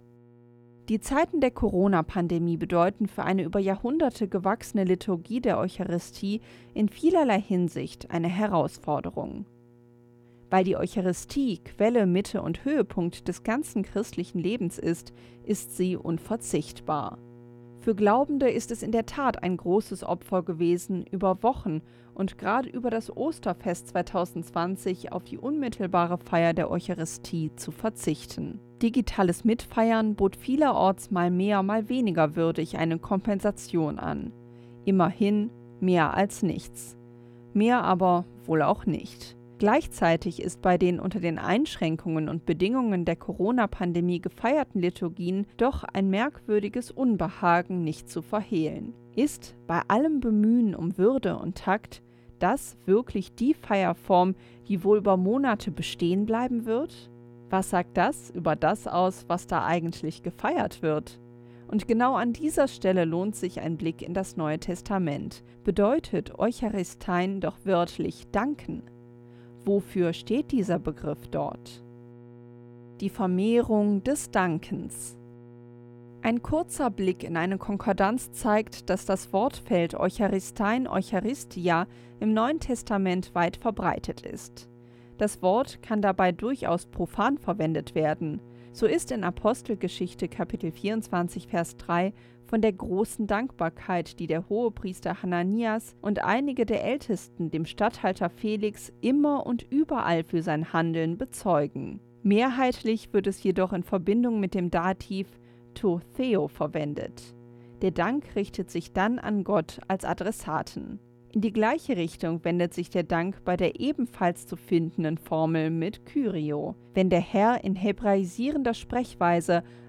Die Zeiten der Corona-Pandemie bedeuten für eine über Jahrhunderte gewachsene Liturgie der Eucharistie in vielerlei Hinsicht eine Herausforderung. Weil die Eucharistie Quelle, Mitte und Höhepunkt des ganzen christlichen Lebens ist, ist sie unverzichtbar. Für Glaubende ist es in der Tat ein großes Opfer gewesen, über Wochen und gerade über das Osterfest 2020 auf die unmittelbare Feier der Eucharistie zu verzichten. Digitales Mitfeiern bot vielerorts mal mehr, mal weniger würdig eine Kompensation an. Immerhin mehr als nichts. Mehr aber wohl auch nicht. Gleichzeitig ist bei den unter den Einschränkungen und Bedingungen der Corona-Pandemie gefeierten Liturgien doch ein merkwürdiges Unbehagen nicht zu verhehlen. Ist bei allem Bemühen um Würde und Takt das wirklich die Feierform, die wohl über Monate bestehen bleiben wird? Was sagt das über das aus, was da eigentlich gefeiert wird? Und genau an dieser Stelle lohnt sich ein Blick in das Neue Testament. Bedeutet Eucharistein doch wörtlich danken? Wofür steht dieser Begriff dort? Die Vermehrung des Dankens Ein kurzer Blick in eine Konkordanz zeigt, dass das Wortfeld Eucharistein Eucharistia im Neuen Testament weit verbreitet ist. Das Wort kann dabei durchaus profan verwendet werden, so ist in Apostelgeschichte Kapitel 24 Vers 3 von der großen Dankbarkeit, die der Hohepriester Hananias und einige der Ältesten dem Statthalter Felix immer und überall für sein Handeln bezeugen. Mehrheitlich wird es jedoch in Verbindung mit dem Dativ to Theo verwendet. Der Dank richtet sich dann an Gott als Adressaten. In die gleiche Richtung wendet sich der Dank bei der ebenfalls zu findenden Formel mit Kyrio, wenn der Herr in hebraisierender Sprechweise